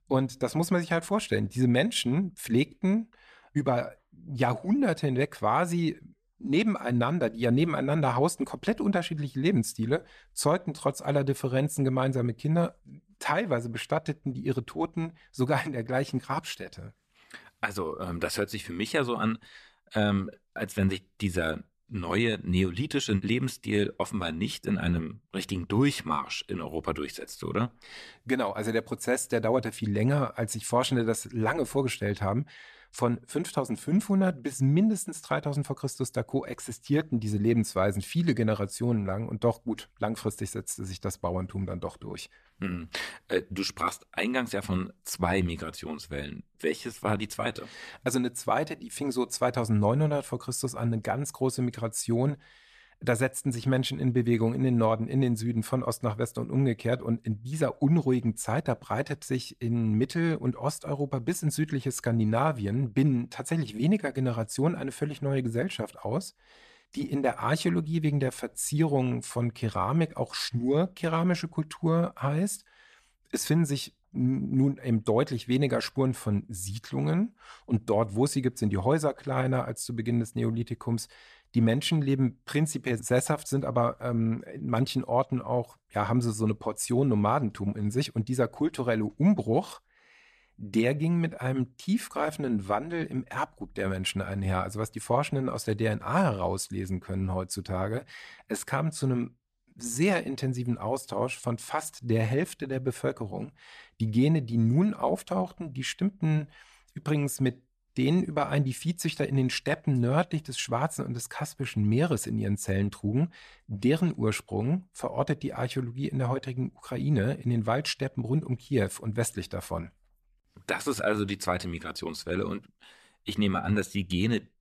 Und das muss man sich halt vorstellen. Diese Menschen pflegten über Jahrhunderte hinweg quasi nebeneinander, die ja nebeneinander hausten, komplett unterschiedliche Lebensstile, zeugten trotz aller Differenzen gemeinsame Kinder, teilweise bestatteten die ihre Toten sogar in der gleichen Grabstätte. Also, das hört sich für mich ja so an, als wenn sich dieser. Neue neolithische Lebensstil offenbar nicht in einem richtigen Durchmarsch in Europa durchsetzt, oder? Genau, also der Prozess, der dauerte viel länger, als sich Forschende das lange vorgestellt haben von 5500 bis mindestens 3000 vor Christus da koexistierten diese Lebensweisen viele Generationen lang und doch gut langfristig setzte sich das Bauerntum dann doch durch. Hm. Du sprachst eingangs ja von zwei Migrationswellen. Welches war die zweite? Also eine zweite, die fing so 2900 vor Christus an eine ganz große Migration da setzten sich Menschen in Bewegung in den Norden, in den Süden, von Ost nach West und umgekehrt. Und in dieser unruhigen Zeit, da breitet sich in Mittel- und Osteuropa bis ins südliche Skandinavien binnen tatsächlich weniger Generationen eine völlig neue Gesellschaft aus, die in der Archäologie wegen der Verzierung von Keramik auch schnurkeramische Kultur heißt. Es finden sich nun eben deutlich weniger Spuren von Siedlungen und dort, wo es sie gibt, sind die Häuser kleiner als zu Beginn des Neolithikums. Die Menschen leben prinzipiell sesshaft, sind aber ähm, in manchen Orten auch, ja, haben sie so eine Portion Nomadentum in sich. Und dieser kulturelle Umbruch, der ging mit einem tiefgreifenden Wandel im Erbgut der Menschen einher. Also was die Forschenden aus der DNA herauslesen können heutzutage, es kam zu einem sehr intensiven Austausch von fast der Hälfte der Bevölkerung. Die Gene, die nun auftauchten, die stimmten übrigens mit denen überein, die Viehzüchter in den Steppen nördlich des Schwarzen und des Kaspischen Meeres in ihren Zellen trugen. Deren Ursprung verortet die Archäologie in der heutigen Ukraine, in den Waldsteppen rund um Kiew und westlich davon. Das ist also die zweite Migrationswelle und ich nehme an, dass die Gene